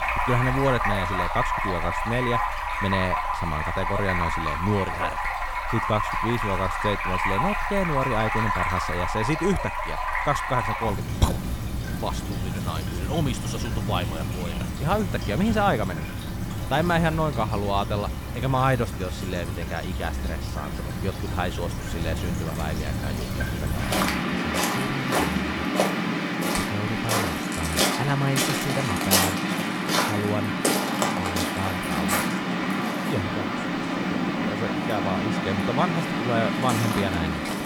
kyllähän ne vuodet menee silleen 20-24, menee samaan kategoriaan, on silleen nuori härkä. Sitten 25-27 on silleen notkee nuori aikuinen parhaassa iässä, ja sitten yhtäkkiä 28-30, vastuullinen aikuinen, omistusasunto, vaimo ja koira. Ihan yhtäkkiä, mihin se aika meni? Tai en mä ihan noinkaan halua ajatella, enkä mä aidosti ole silleen mitenkään ikästressaantunut. Jotkut ei suostu silleen syntymäpäiviäänkään juhlia, kun ne vaan että se on surun päivä. Pukeudutaan mustaan. Älä itse siitä mitään. Haluan olla vaan rauhassa. Ja hyväksyä sen, että kyllä se ikä vaan iskee. Mutta vanhasta tulee vanhempia näin